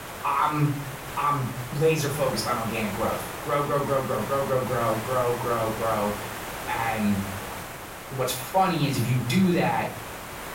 I'm I'm laser focused on organic growth. Grow, grow, grow, grow, grow, grow, grow, grow, grow, grow. And what's funny is if you do that,